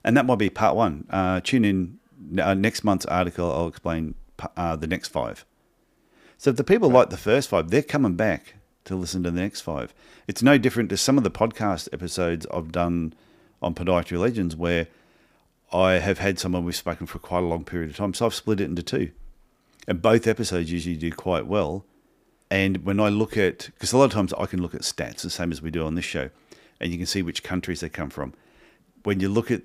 and that might be part one. Uh, tune in next month's article, I'll explain uh, the next five. So if the people okay. like the first five, they're coming back. To listen to the next five, it's no different to some of the podcast episodes I've done on Podiatry Legends where I have had someone we've spoken for quite a long period of time. So I've split it into two. And both episodes usually do quite well. And when I look at, because a lot of times I can look at stats the same as we do on this show and you can see which countries they come from. When you look at